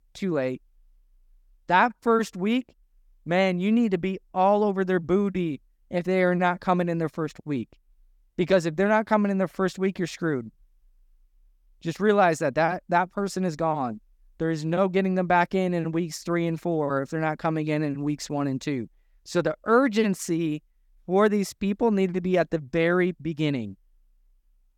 too late. That first week, man, you need to be all over their booty if they are not coming in their first week. because if they're not coming in their first week, you're screwed. Just realize that that that person is gone. There is no getting them back in in weeks three and four if they're not coming in in weeks one and two. So, the urgency for these people needed to be at the very beginning.